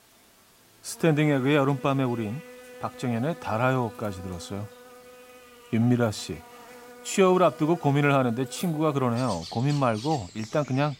스탠딩에그의 여름밤에 우린 박정현의 달아요까지 들었어요. 윤미라씨, 취업을 앞두고 고민을 하는데 친구가 그러네요. 고민 말고 일단 그냥